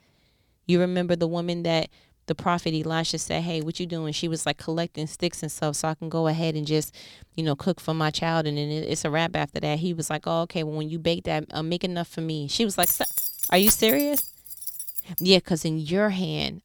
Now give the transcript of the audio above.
you remember the woman that the prophet elisha said hey what you doing she was like collecting sticks and stuff so i can go ahead and just you know cook for my child and then it's a wrap after that he was like oh, okay well when you bake that I'll make enough for me she was like are you serious yeah because in your hand